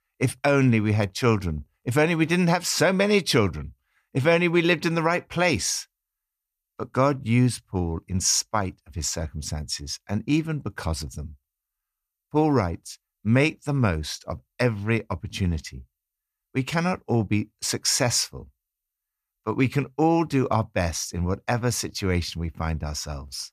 If only we had children. If only we didn't have so many children. If only we lived in the right place. But God used Paul in spite of his circumstances and even because of them. Paul writes Make the most of every opportunity. We cannot all be successful. But we can all do our best in whatever situation we find ourselves.